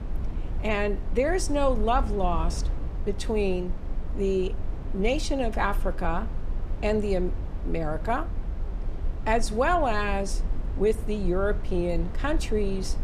And there's no love lost between. The nation of Africa and the America, as well as with the European countries,